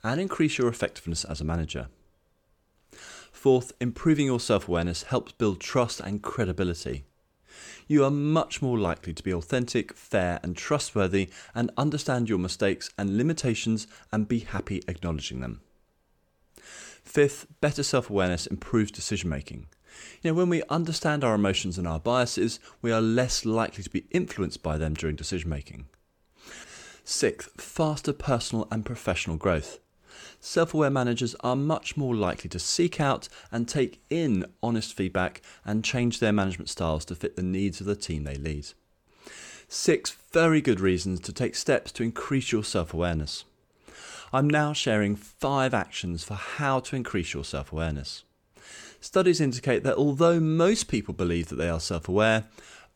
and increase your effectiveness as a manager. Fourth, improving your self-awareness helps build trust and credibility. You are much more likely to be authentic, fair and trustworthy and understand your mistakes and limitations and be happy acknowledging them. Fifth, better self-awareness improves decision-making. You know, when we understand our emotions and our biases, we are less likely to be influenced by them during decision-making. Sixth, faster personal and professional growth. Self-aware managers are much more likely to seek out and take in honest feedback and change their management styles to fit the needs of the team they lead. Six, very good reasons to take steps to increase your self-awareness. I'm now sharing five actions for how to increase your self awareness. Studies indicate that although most people believe that they are self aware,